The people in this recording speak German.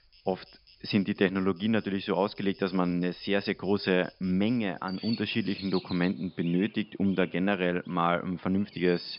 Oft sind die Technologien natürlich so ausgelegt, dass man eine sehr sehr große Menge an unterschiedlichen Dokumenten benötigt, um da generell mal ein vernünftiges